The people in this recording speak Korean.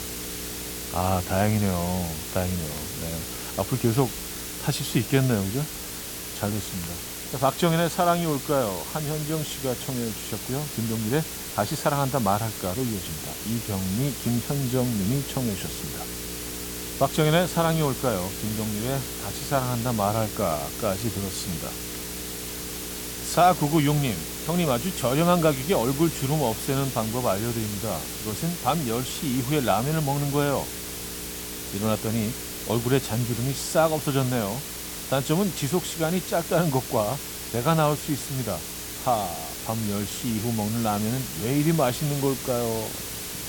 아, 다행이네요. 다행이네요. 네. 앞으로 계속 타실 수 있겠네요. 그죠? 잘 됐습니다. 박정현의 사랑이 올까요? 한현정 씨가 청해 주셨고요. 김동률의 다시 사랑한다 말할까로 이어집니다. 이경미 김현정 님이 청해 주셨습니다. 박정현의 사랑이 올까요? 김동률의 다시 사랑한다 말할까까지 들었습니다. 4996 님. 형님 아주 저렴한 가격에 얼굴 주름 없애는 방법 알려드립니다. 그것은 밤 10시 이후에 라면을 먹는 거예요. 일어났더니 얼굴에 잔주름이 싹 없어졌네요. 단점은 지속 시간이 짧다는 것과 배가 나올 수 있습니다. 하, 밤 10시 이후 먹는 라면은 왜 이리 맛있는 걸까요?